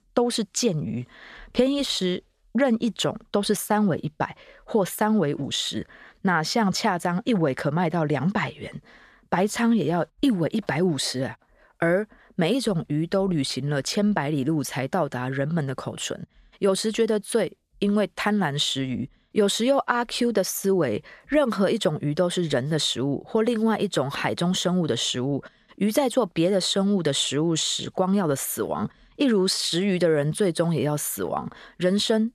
都是贱鱼，便宜时任一种都是三尾一百或三尾五十，哪像恰张一尾可卖到两百元，白鲳也要一尾一百五十啊。而每一种鱼都旅行了千百里路才到达人们的口唇，有时觉得醉，因为贪婪食鱼；有时又阿 Q 的思维，任何一种鱼都是人的食物，或另外一种海中生物的食物。鱼在做别的生物的食物时，光耀的死亡，一如食鱼的人最终也要死亡。人生